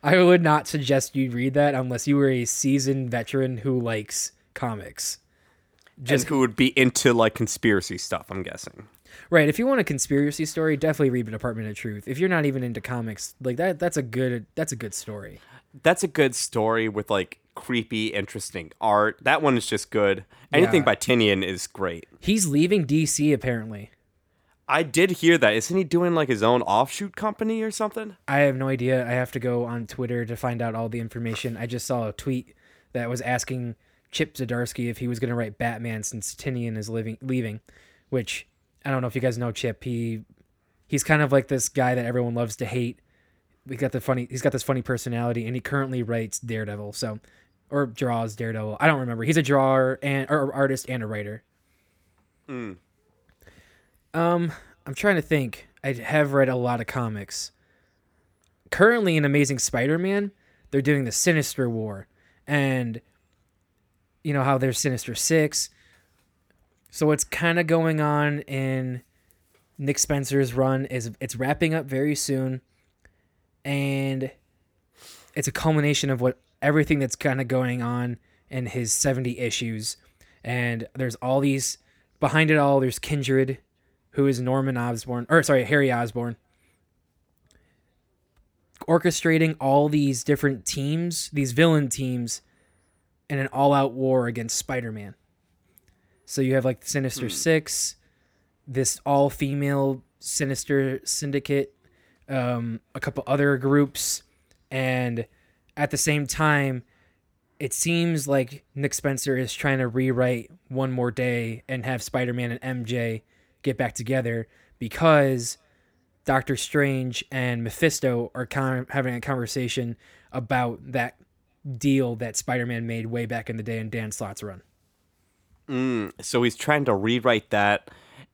I would not suggest you read that unless you were a seasoned veteran who likes comics, just and who would be into like conspiracy stuff. I'm guessing. Right. If you want a conspiracy story, definitely read *The Department of Truth*. If you're not even into comics, like that, that's a good, that's a good story. That's a good story with like creepy, interesting art. That one is just good. Anything yeah. by Tinian is great. He's leaving DC apparently. I did hear that. Isn't he doing like his own offshoot company or something? I have no idea. I have to go on Twitter to find out all the information. I just saw a tweet that was asking Chip Zdarsky if he was going to write Batman since Tinian is living leaving, which. I don't know if you guys know Chip. He, he's kind of like this guy that everyone loves to hate. we got the funny he's got this funny personality, and he currently writes Daredevil, so or draws Daredevil. I don't remember. He's a drawer and or an artist and a writer. Mm. Um, I'm trying to think. I have read a lot of comics. Currently in Amazing Spider-Man, they're doing the Sinister War. And you know how there's Sinister Six so what's kind of going on in nick spencer's run is it's wrapping up very soon and it's a culmination of what everything that's kind of going on in his 70 issues and there's all these behind it all there's kindred who is norman osborn or sorry harry osborn orchestrating all these different teams these villain teams in an all-out war against spider-man so you have like the Sinister Six, this all female Sinister Syndicate, um, a couple other groups, and at the same time, it seems like Nick Spencer is trying to rewrite One More Day and have Spider Man and MJ get back together because Doctor Strange and Mephisto are con- having a conversation about that deal that Spider Man made way back in the day in Dan Slott's run. Mm. So he's trying to rewrite that